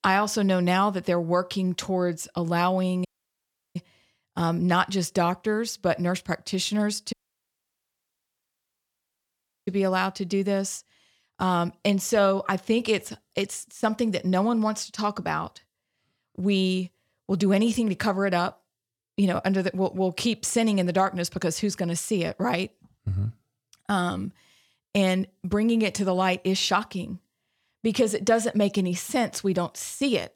I also know now that they're working towards allowing um, not just doctors, but nurse practitioners to be allowed to do this. Um, and so I think it's it's something that no one wants to talk about. We will do anything to cover it up. you know. Under the, we'll, we'll keep sinning in the darkness because who's going to see it, right? Mm-hmm. Um, and bringing it to the light is shocking because it doesn't make any sense. We don't see it